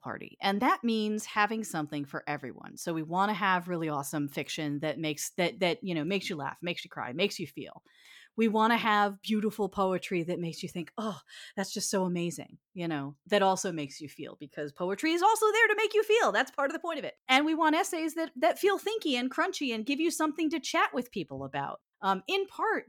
and that means having something for everyone. So we want to have really awesome fiction that makes that that you know makes you laugh, makes you cry, makes you feel. We want to have beautiful poetry that makes you think, oh, that's just so amazing, you know. That also makes you feel because poetry is also there to make you feel. That's part of the point of it. And we want essays that that feel thinky and crunchy and give you something to chat with people about. Um, in part,